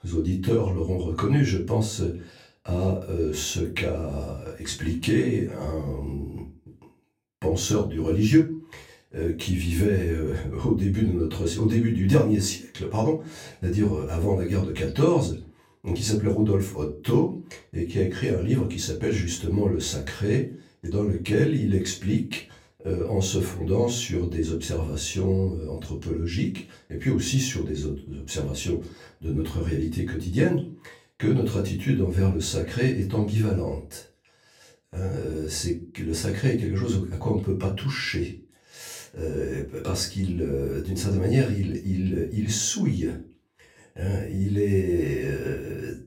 auditeurs l'auront reconnu, je pense à euh, ce qu'a expliqué un penseur du religieux euh, qui vivait euh, au, début de notre, au début du dernier siècle, pardon, c'est-à-dire euh, avant la guerre de 14, qui s'appelait rudolf otto et qui a écrit un livre qui s'appelle justement le sacré et dans lequel il explique euh, en se fondant sur des observations euh, anthropologiques et puis aussi sur des autres observations de notre réalité quotidienne, que notre attitude envers le sacré est ambivalente. Hein, c'est Le sacré est quelque chose à quoi on ne peut pas toucher. Euh, parce qu'il, d'une certaine manière, il, il, il souille. Hein, il